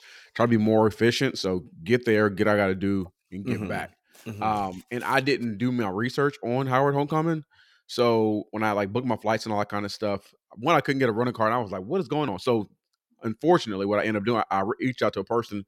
try to be more efficient. So get there, get what I got to do, and get mm-hmm. back. Mm-hmm. Um, and I didn't do my research on Howard Homecoming. So when I like booked my flights and all that kind of stuff, when I couldn't get a running car, and I was like, "What is going on?" So unfortunately, what I end up doing, I reached out to a person